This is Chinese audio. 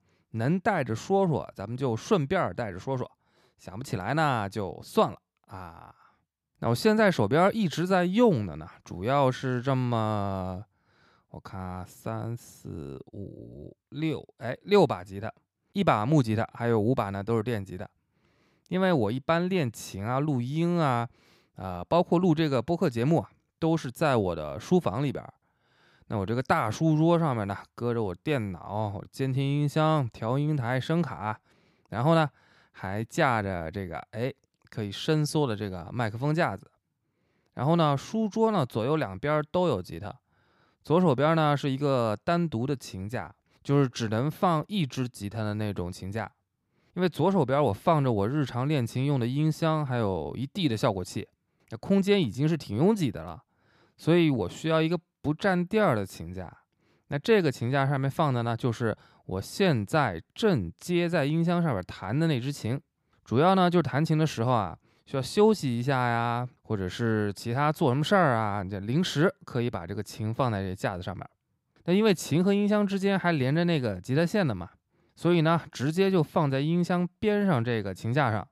，能带着说说，咱们就顺便带着说说。想不起来呢就算了啊。那我现在手边一直在用的呢，主要是这么，我看啊，三四五六，哎，六把吉的，一把木吉的，还有五把呢，都是电吉的。因为我一般练琴啊、录音啊、啊、呃，包括录这个播客节目啊，都是在我的书房里边。那我这个大书桌上面呢，搁着我电脑、监听音箱、调音台、声卡，然后呢，还架着这个哎可以伸缩的这个麦克风架子。然后呢，书桌呢左右两边都有吉他，左手边呢是一个单独的琴架，就是只能放一只吉他的那种琴架。因为左手边我放着我日常练琴用的音箱，还有一地的效果器，那空间已经是挺拥挤的了，所以我需要一个不占地儿的琴架。那这个琴架上面放的呢，就是我现在正接在音箱上面弹的那支琴。主要呢就是弹琴的时候啊，需要休息一下呀、啊，或者是其他做什么事儿啊，这临时可以把这个琴放在这架子上面。那因为琴和音箱之间还连着那个吉他线的嘛。所以呢，直接就放在音箱边上这个琴架上